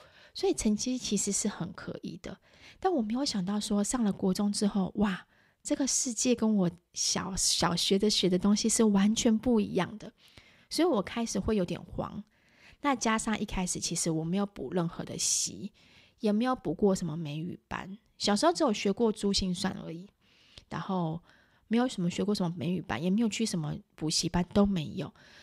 ，所以成绩其实是很可以的。但我没有想到说上了国中之后，哇，这个世界跟我小小学的学的东西是完全不一样的，所以我开始会有点慌。那加上一开始，其实我没有补任何的习，也没有补过什么美语班。小时候只有学过珠心算而已，然后没有什么学过什么美语班，也没有去什么补习班，都没有